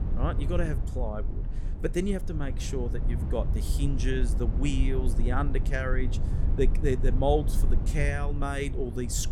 You've got to have plywood. But then you have to make sure that you've got the hinges, the wheels, the undercarriage, the, the, the molds for the cowl made, all these